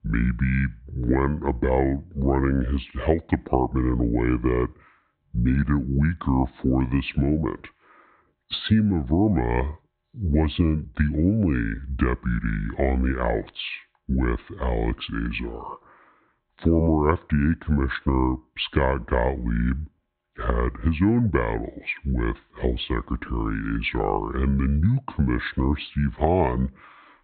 maybe went about running his health department in a way that made it weaker for this moment Seema Verma wasn't the only deputy on the outs with Alex Azar former FDA commissioner Scott Gottlieb had his own battles with Health Secretary Azar. And the new commissioner, Steve Hahn,